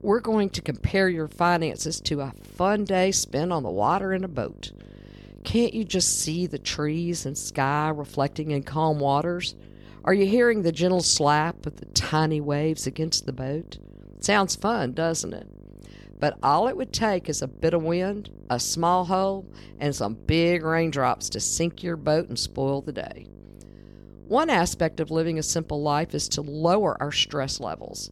we're going to compare your finances to a fun day spent on the water in a boat. Can't you just see the trees and sky reflecting in calm waters? Are you hearing the gentle slap of the tiny waves against the boat? It sounds fun, doesn't it? But all it would take is a bit of wind, a small hole, and some big raindrops to sink your boat and spoil the day. One aspect of living a simple life is to lower our stress levels